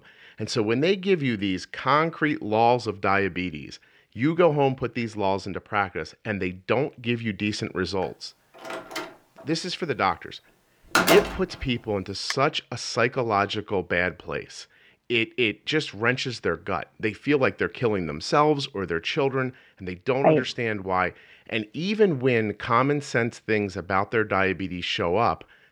And so when they give you these concrete laws of diabetes, you go home, put these laws into practice, and they don't give you decent results. This is for the doctors. It puts people into such a psychological bad place. It, it just wrenches their gut. They feel like they're killing themselves or their children, and they don't right. understand why. And even when common sense things about their diabetes show up,